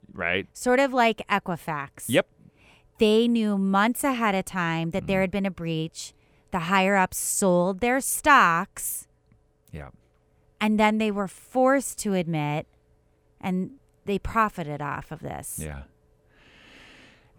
Right. Sort of like Equifax. Yep. They knew months ahead of time that Mm. there had been a breach. The higher ups sold their stocks. Yeah. And then they were forced to admit, and they profited off of this. Yeah.